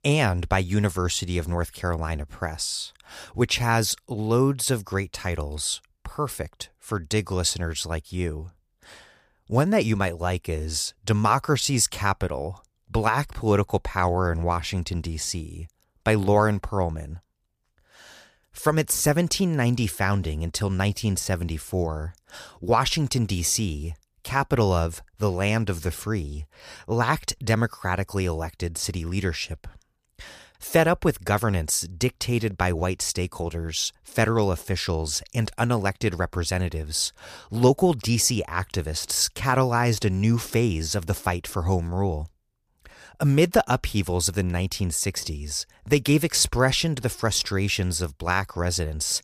and by University of North Carolina Press, which has loads of great titles, perfect for dig listeners like you. One that you might like is Democracy's Capital Black Political Power in Washington, DC by Lauren Perlman. From its 1790 founding until 1974, Washington, DC, Capital of the land of the free, lacked democratically elected city leadership. Fed up with governance dictated by white stakeholders, federal officials, and unelected representatives, local DC activists catalyzed a new phase of the fight for home rule. Amid the upheavals of the 1960s, they gave expression to the frustrations of black residents